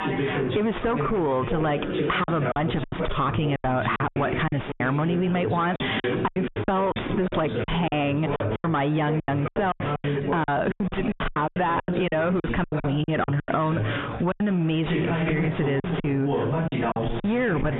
it was so cool to like have a bunch of us talking about how, what kind of ceremony we might want. I felt this like pang for my young young self, uh, who didn't have that, you know, who was kind of winging it on her own. What an amazing experience it is to. Hear what